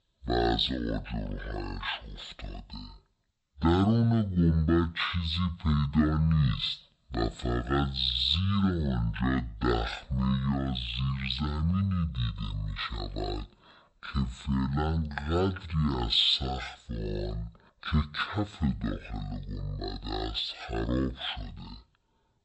و از آجرهایش افتاده. درون گنبد چیزی پیدا نیست و فقط زیر آنجا دخمه یا زیرزمینی دیده می شود که فعلا قدری از سخف آن که کف داخل گنبد است خراب شده